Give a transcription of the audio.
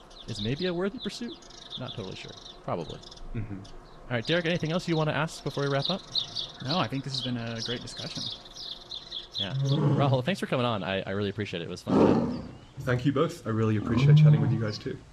is maybe a worthy pursuit. Not totally sure. Probably. Mm-hmm. All right, Derek, anything else you want to ask before we wrap up? No, I think this has been a great discussion. Yeah. Rahul, thanks for coming on. I, I really appreciate it. It was fun chatting with you. Thank you both. I really appreciate chatting with you guys too.